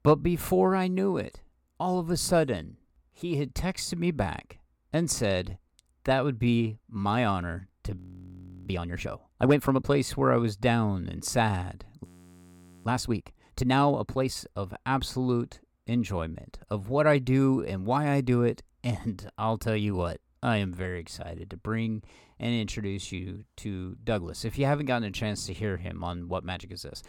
But before I knew it, all of a sudden, he had texted me back and said, That would be my honor to be on your show. I went from a place where I was down and sad last week to now a place of absolute enjoyment of what I do and why I do it. And I'll tell you what i am very excited to bring and introduce you to douglas if you haven't gotten a chance to hear him on what magic is this